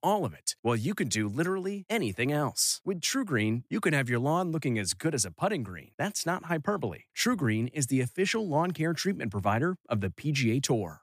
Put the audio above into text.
all of it, while well, you can do literally anything else. With True Green, you can have your lawn looking as good as a putting green. That's not hyperbole. True green is the official lawn care treatment provider of the PGA Tour.